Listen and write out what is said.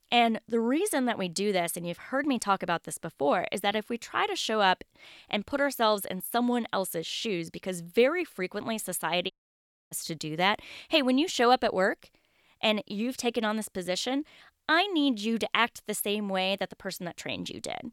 And the reason that we do this, and you've heard me talk about this before, is that if we try to show up and put ourselves in someone else's shoes, because very frequently society us to do that. Hey, when you show up at work and you've taken on this position, I need you to act the same way that the person that trained you did,